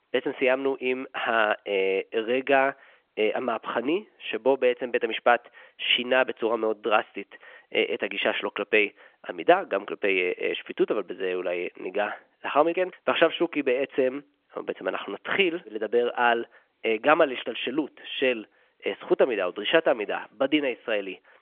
בעצם סיימנו עם הרגע... המהפכני, שבו בעצם בית המשפט שינה בצורה מאוד דרסטית את הגישה שלו כלפי עמידה, גם כלפי שפיתות, אבל בזה אולי ניגע לאחר מכן. ועכשיו שוקי בעצם, או בעצם אנחנו נתחיל לדבר על, גם על השתלשלות של זכות עמידה או דרישת עמידה בדין הישראלי